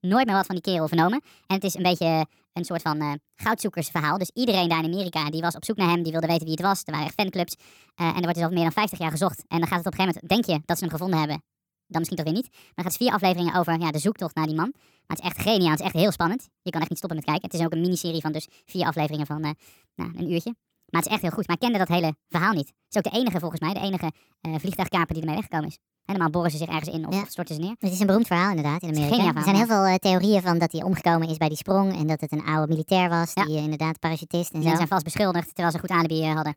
nooit meer wat van die kerel vernomen. En het is een beetje een soort van. Uh, goudzoekersverhaal. Dus iedereen daar in Amerika, die was op zoek naar hem. Die wilde weten wie het was. Er waren echt fanclubs. Uh, en er wordt dus al meer dan vijftig jaar gezocht. En dan gaat het op een gegeven moment denk je dat ze hem gevonden hebben. Dan misschien toch weer niet. Maar dan gaat het dus vier afleveringen over ja, de zoektocht naar die man. Maar het is echt geniaal. Het is echt heel spannend. Je kan echt niet stoppen met kijken. Het is ook een miniserie van dus vier afleveringen van uh, nou, een uurtje. Maar het is echt heel goed. Maar ik kende dat hele verhaal niet. Het is ook de enige volgens mij, de enige uh, vliegtuigkaper die ermee weggekomen is. He, normaal boren ze zich ergens in of, ja. of storten ze neer. Het is een beroemd verhaal inderdaad in Amerika. Geniaal verhaal, er zijn ja. heel veel uh, theorieën van dat hij omgekomen is bij die sprong. En dat het een oude militair was die ja. uh, inderdaad parachutist en die mensen zo. zijn vast beschuldigd terwijl ze een goed alibi uh, hadden.